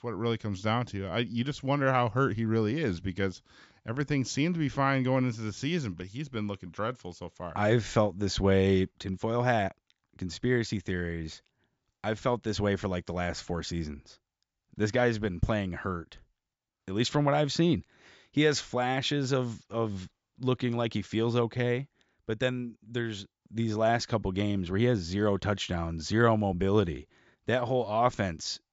what it really comes down to. I you just wonder how hurt he really is because everything seemed to be fine going into the season, but he's been looking dreadful so far. I've felt this way: tinfoil hat, conspiracy theories. I've felt this way for like the last four seasons. This guy's been playing hurt, at least from what I've seen. He has flashes of, of looking like he feels okay, but then there's these last couple games where he has zero touchdowns, zero mobility. That whole offense